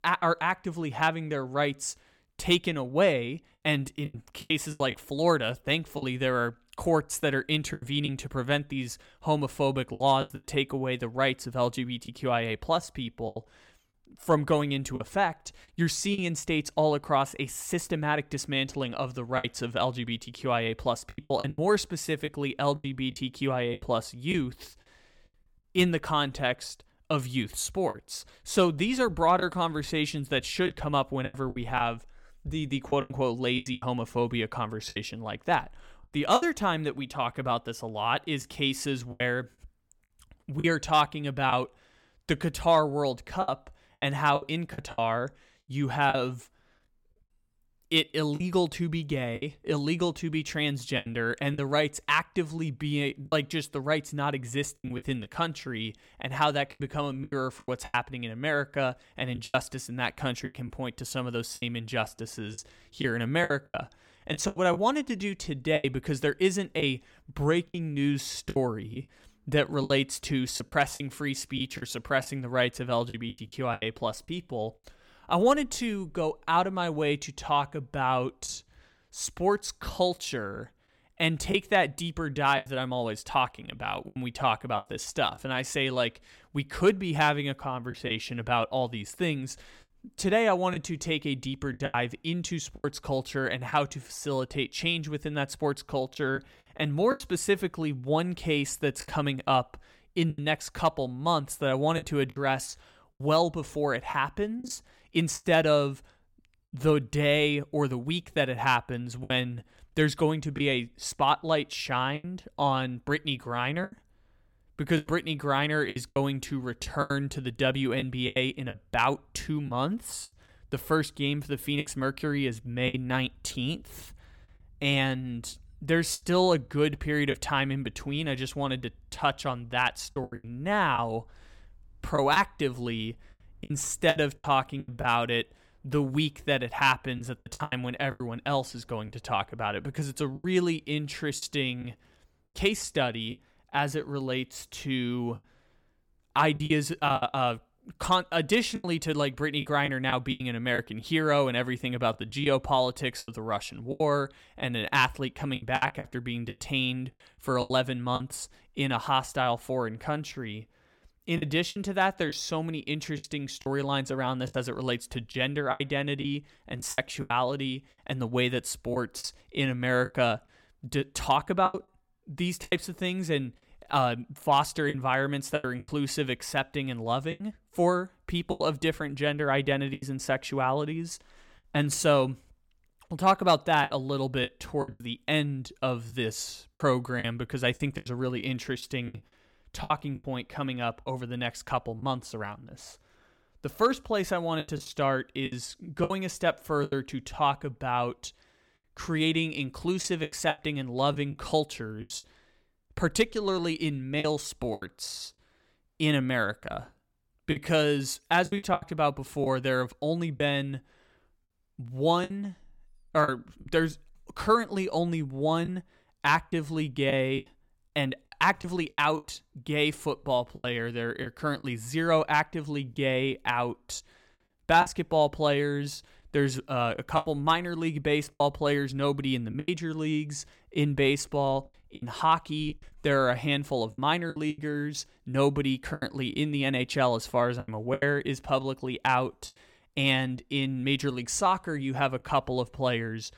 are actively having their rights taken away. and in cases like florida, thankfully, there are courts that are intervening to prevent these homophobic laws that take away the rights of lgbtqia plus people from going into effect. you're seeing in states all across a systematic dismantling of the rights of lgbtqia plus people, and more specifically, lgbtqia plus youth in the context of youth sports. so these are broader conversations that should come up whenever we have the, the quote unquote lazy homophobia conversation, like that. The other time that we talk about this a lot is cases where we are talking about the Qatar World Cup and how in Qatar you have it illegal to be gay illegal to be transgender and the rights actively being like just the rights not existing within the country and how that can become a mirror for what's happening in america and injustice in that country can point to some of those same injustices here in america and so what i wanted to do today because there isn't a breaking news story that relates to suppressing free speech or suppressing the rights of lgbtqia plus people I wanted to go out of my way to talk about sports culture and take that deeper dive that I'm always talking about when we talk about this stuff. And I say, like, we could be having a conversation about all these things. Today, I wanted to take a deeper dive into sports culture and how to facilitate change within that sports culture. And more specifically, one case that's coming up in the next couple months that I wanted to address. Well before it happens, instead of the day or the week that it happens, when there's going to be a spotlight shined on Brittany Griner, because Brittany Griner is going to return to the WNBA in about two months. The first game for the Phoenix Mercury is May 19th, and there's still a good period of time in between. I just wanted to touch on that story now proactively instead of talking about it the week that it happens at the time when everyone else is going to talk about it because it's a really interesting case study as it relates to ideas uh, uh, con- additionally to like Brittany Greiner now being an American hero and everything about the geopolitics of the Russian war and an athlete coming back after being detained for 11 months in a hostile foreign country. In addition to that, there's so many interesting storylines around this as it relates to gender identity and sexuality and the way that sports in America talk about these types of things and uh, foster environments that are inclusive, accepting, and loving for people of different gender identities and sexualities. And so, we'll talk about that a little bit towards the end of this program because I think there's a really interesting. Talking point coming up over the next couple months around this. The first place I wanted to start is going a step further to talk about creating inclusive, accepting, and loving cultures, particularly in male sports in America. Because as we've talked about before, there have only been one, or there's currently only one actively gay and actively out gay football player there are currently zero actively gay out basketball players there's uh, a couple minor league baseball players nobody in the major leagues in baseball in hockey there are a handful of minor leaguers nobody currently in the NHL as far as i'm aware is publicly out and in major league soccer you have a couple of players